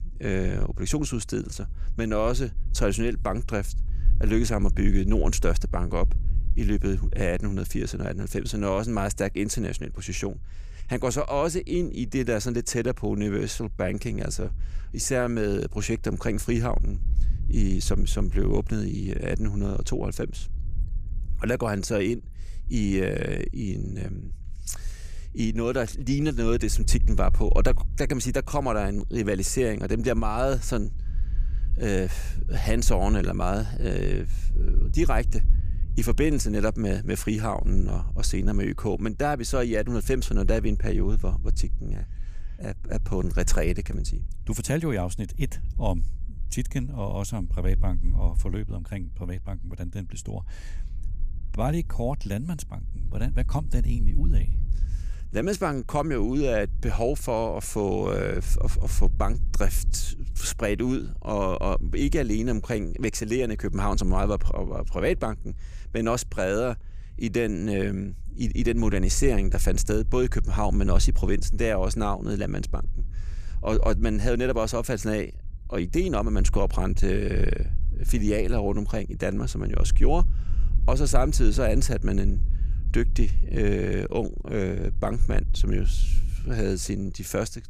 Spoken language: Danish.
øh, obligationsudstedelser, men også traditionel bankdrift, at lykkes ham at bygge Nordens største bank op i løbet af 1880'erne og 1890'erne, og også en meget stærk international position. Han går så også ind i det, der er sådan lidt tættere på Universal Banking, altså især med projekter omkring Frihavnen. I, som, som blev åbnet i 1892. Og der går han så ind i, øh, i, en, øh, i noget, der ligner noget af det, som tikken var på. Og der, der kan man sige, der kommer der en rivalisering, og den bliver meget øh, hansovne eller meget øh, direkte i forbindelse netop med, med Frihavnen og, og senere med ØK Men der er vi så i 1890'erne og der er vi en periode, hvor, hvor tikken er, er, er på en retræte, kan man sige. Du fortalte jo i afsnit 1 om og også om Privatbanken og forløbet omkring Privatbanken, hvordan den blev stor. Bare det kort Landmandsbanken. Hvad kom den egentlig ud af? Landmandsbanken kom jo ud af et behov for at få, øh, at, at få bankdrift spredt ud, og, og ikke alene omkring Vekselerende København, som meget var Privatbanken, men også bredere i den, øh, i, i den modernisering, der fandt sted, både i København, men også i provinsen. Det er også navnet Landmandsbanken. Og, og man havde jo netop også opfattelsen af, og ideen om, at man skulle oprente filialer rundt omkring i Danmark, som man jo også gjorde, og så samtidig så ansatte man en dygtig øh, ung øh, bankmand, som jo havde sin, de første